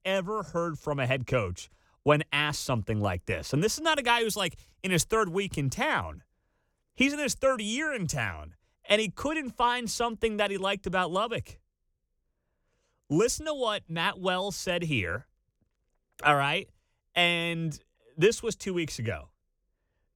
ever heard from a head coach when asked something like this. And this is not a guy who's like in his third week in town. He's in his third year in town and he couldn't find something that he liked about Lubbock. Listen to what Matt Wells said here. All right. And this was two weeks ago.